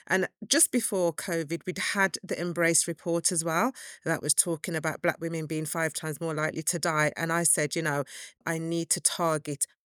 And just before COVID, we'd had the Embrace report as well, that was talking about Black women being five times more likely to die. And I said, you know, I need to target